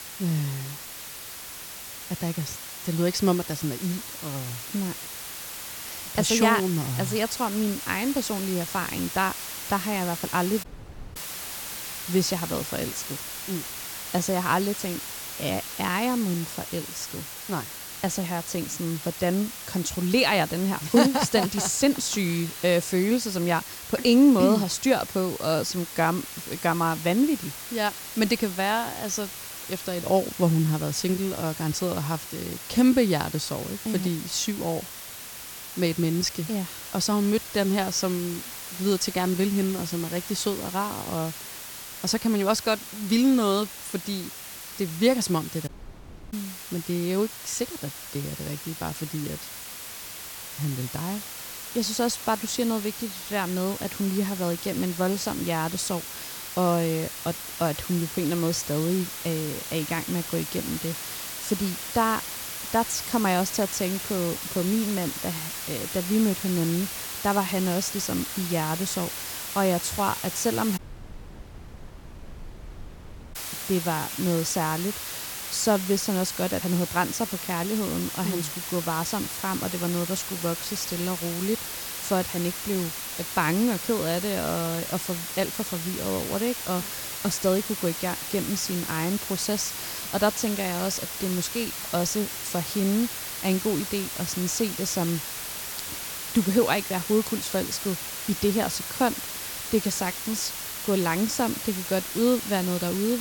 at der ikke er det lyder ikke som om, at der er sådan er ild og Nej. Altså jeg, og altså jeg, tror, at min egen personlige erfaring, der, der har jeg i hvert fald aldrig været tvivl, hvis jeg har været forelsket. Mm. Altså jeg har aldrig tænkt, er, er jeg mund forelsket? Nej. Altså, her har tænkt sådan, hvordan kontrollerer jeg den her fuldstændig sindssyge øh, følelse, som jeg på ingen måde mm. har styr på, og som gør, gør mig vanvittig. Ja. Men det kan være, altså, efter et år, hvor hun har været single og garanteret har haft øh, kæmpe hjertesorg, ikke? fordi syv år med et menneske, ja. og så har hun mødt den her, som lyder til gerne vil hende, og som er rigtig sød og rar, og, og så kan man jo også godt ville noget, fordi... Det virker som om, det er det Men det er jo ikke sikkert, at det er det rigtige, bare fordi, at han vil dig. Jeg synes også bare, at du bare siger noget vigtigt der med, at hun lige har været igennem en voldsom hjertesorg, og, og, og at hun jo på en eller anden måde stadig øh, er i gang med at gå igennem det. Fordi der, der kommer jeg også til at tænke på, på min mand, da, øh, da vi mødte hinanden. Der var han også ligesom i hjertesorg. Og jeg tror, at selvom det var noget særligt, så vidste han også godt, at han havde brændt sig på kærligheden, og mm. han skulle gå varsomt frem, og det var noget, der skulle vokse stille og roligt, for at han ikke blev bange og ked af det, og, og for, alt for forvirret over det, ikke? Og, ja. og stadig kunne gå igennem sin egen proces. Og der tænker jeg også, at det måske også for hende er en god idé at sådan se det som, du behøver ikke være hovedkuldsfalsket i det her sekund. Det kan sagtens gå langsomt. Det kan godt ud, være noget, der